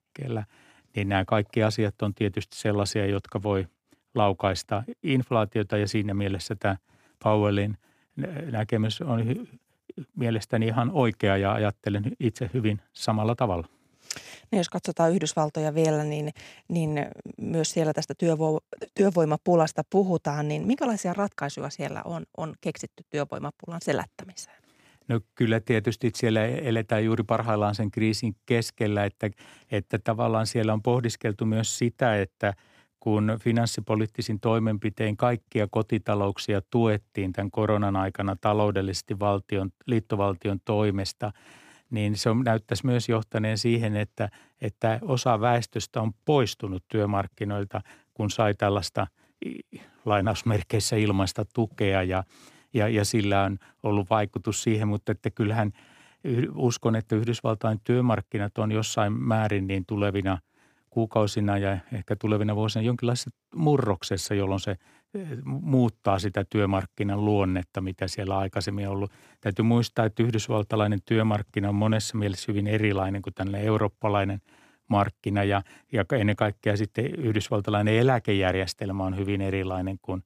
Niin nämä kaikki asiat on tietysti sellaisia, jotka voi laukaista inflaatiota ja siinä mielessä tämä Powellin näkemys on, hy- mielestäni ihan oikea ja ajattelen itse hyvin samalla tavalla. No jos katsotaan Yhdysvaltoja vielä, niin, niin myös siellä tästä työvo, työvoimapulasta puhutaan, niin minkälaisia ratkaisuja siellä on, on, keksitty työvoimapulan selättämiseen? No kyllä tietysti siellä eletään juuri parhaillaan sen kriisin keskellä, että, että tavallaan siellä on pohdiskeltu myös sitä, että, kun finanssipoliittisin toimenpitein kaikkia kotitalouksia tuettiin tämän koronan aikana taloudellisesti valtion, liittovaltion toimesta, niin se näyttäisi myös johtaneen siihen, että, että osa väestöstä on poistunut työmarkkinoilta, kun sai tällaista lainausmerkeissä ilmaista tukea, ja, ja, ja sillä on ollut vaikutus siihen. Mutta että kyllähän uskon, että Yhdysvaltain työmarkkinat on jossain määrin niin tulevina, kuukausina ja ehkä tulevina vuosina jonkinlaisessa murroksessa, jolloin se muuttaa sitä työmarkkinan luonnetta, mitä siellä aikaisemmin on ollut. Täytyy muistaa, että yhdysvaltalainen työmarkkina on monessa mielessä hyvin erilainen kuin tällainen eurooppalainen markkina ja ennen kaikkea sitten yhdysvaltalainen eläkejärjestelmä on hyvin erilainen kuin,